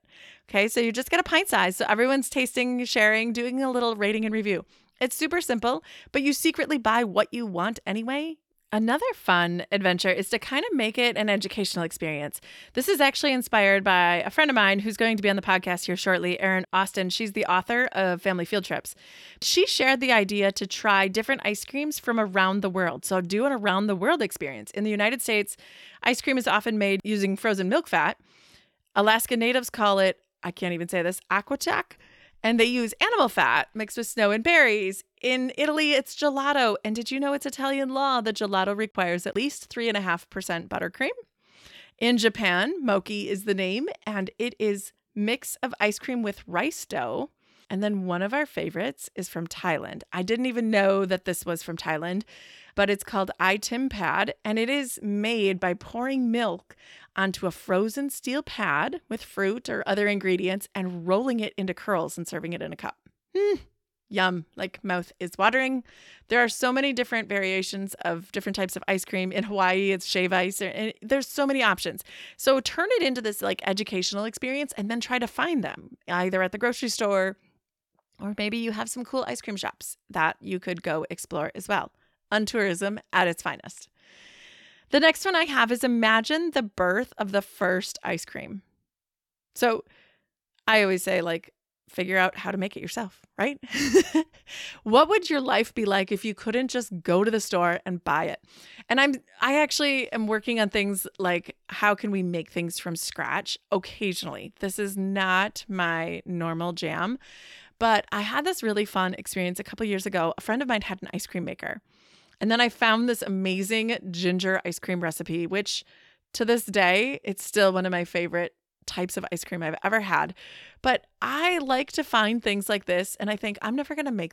Okay, so you just get a pint size. So everyone's tasting, sharing, doing a little rating and review. It's super simple, but you secretly buy what you want anyway another fun adventure is to kind of make it an educational experience this is actually inspired by a friend of mine who's going to be on the podcast here shortly erin austin she's the author of family field trips she shared the idea to try different ice creams from around the world so do an around the world experience in the united states ice cream is often made using frozen milk fat alaska natives call it i can't even say this aquatac and they use animal fat mixed with snow and berries. In Italy, it's gelato, and did you know it's Italian law that gelato requires at least 3.5% buttercream? In Japan, moki is the name, and it is mix of ice cream with rice dough and then one of our favorites is from thailand i didn't even know that this was from thailand but it's called I Tim pad and it is made by pouring milk onto a frozen steel pad with fruit or other ingredients and rolling it into curls and serving it in a cup mm, yum like mouth is watering there are so many different variations of different types of ice cream in hawaii it's shave ice or, and there's so many options so turn it into this like educational experience and then try to find them either at the grocery store or maybe you have some cool ice cream shops that you could go explore as well on tourism at its finest the next one i have is imagine the birth of the first ice cream so i always say like figure out how to make it yourself right what would your life be like if you couldn't just go to the store and buy it and i'm i actually am working on things like how can we make things from scratch occasionally this is not my normal jam but I had this really fun experience a couple years ago. A friend of mine had an ice cream maker. And then I found this amazing ginger ice cream recipe, which to this day, it's still one of my favorite types of ice cream I've ever had. But I like to find things like this, and I think, I'm never going to